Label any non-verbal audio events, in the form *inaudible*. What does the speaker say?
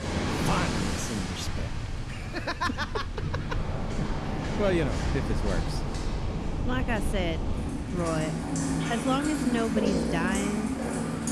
Finally some respect. *laughs* *laughs* Well, you know, if this works. Like I said, Roy, as long as nobody's dying